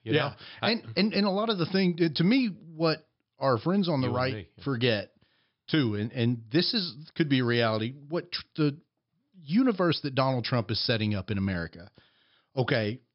yeah, know. And, I, and and a lot of the thing to me, what our friends on the right and forget yeah. too, and, and this is could be a reality. What tr- the universe that Donald Trump is setting up in America. Okay,